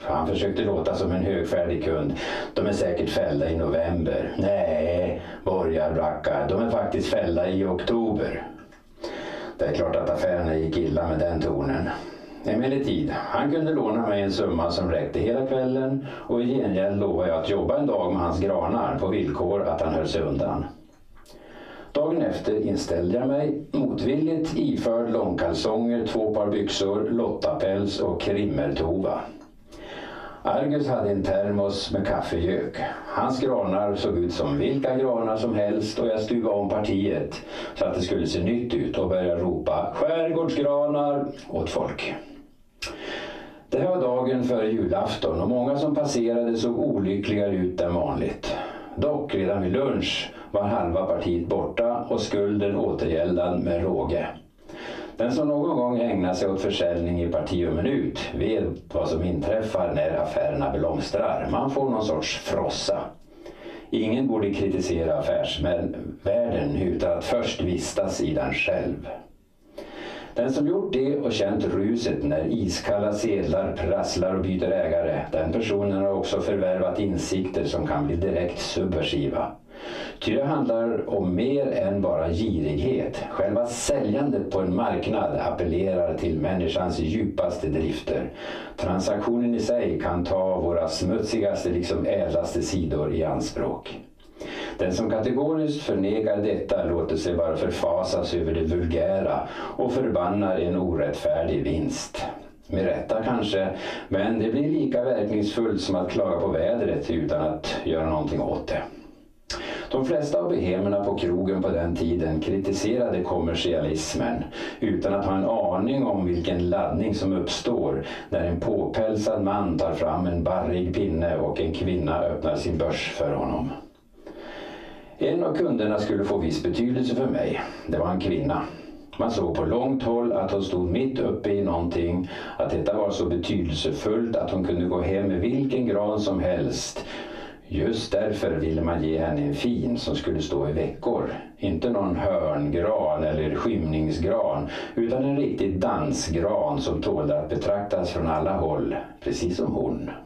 han försökte låta som en högfärdig kund, de är säkert fällda i november. Nej, Bracka de är faktiskt fällda i oktober. Det är klart att affärerna gick illa med den tonen. Emellertid, han kunde låna mig en summa som räckte hela kvällen och i gengäld lovade jag att jobba en dag med hans granar på villkor att han höll sig undan. Dagen efter inställde jag mig motvilligt iförd långkalsonger, två par byxor, Lottapäls och krimmertova. Argus hade en termos med kaffegök. Hans granar såg ut som vilka granar som helst och jag stuvade om partiet så att det skulle se nytt ut och börja ropa skärgårdsgranar åt folk. Det här var dagen före julafton och många som passerade såg olyckligare ut än vanligt. Dock redan vid lunch var halva partiet borta och skulden återgäldad med råge. Den som någon gång ägnar sig åt försäljning i parti ut, minut vet vad som inträffar när affärerna blomstrar. Man får någon sorts frossa. Ingen borde kritisera affärsvärlden utan att först vistas i den själv. Den som gjort det och känt ruset när iskalla sedlar prasslar och byter ägare, den personen har också förvärvat insikter som kan bli direkt subversiva. Ty det handlar om mer än bara girighet, själva säljandet på en marknad appellerar till människans djupaste drifter. Transaktionen i sig kan ta våra smutsigaste liksom ädlaste sidor i anspråk. Den som kategoriskt förnekar detta låter sig bara förfasas över det vulgära och förbannar en orättfärdig vinst. Med rätta kanske, men det blir lika verkningsfullt som att klaga på vädret utan att göra någonting åt det. De flesta av behemerna på krogen på den tiden kritiserade kommersialismen utan att ha en aning om vilken laddning som uppstår när en påpälsad man tar fram en barrig pinne och en kvinna öppnar sin börs för honom. En av kunderna skulle få viss betydelse för mig. Det var en kvinna. Man såg på långt håll att hon stod mitt uppe i någonting. Att detta var så betydelsefullt att hon kunde gå hem med vilken gran som helst. Just därför ville man ge henne en fin som skulle stå i veckor. Inte någon hörngran eller skymningsgran utan en riktig dansgran som tålde att betraktas från alla håll, precis som hon.